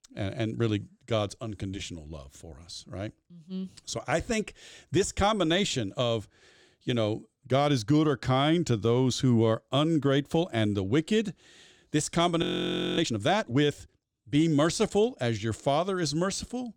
and, and really God's unconditional love for us, right? Mm-hmm. So I think this combination of, you know, God is good or kind to those who are ungrateful and the wicked, this combination of that with be merciful as your Father is merciful.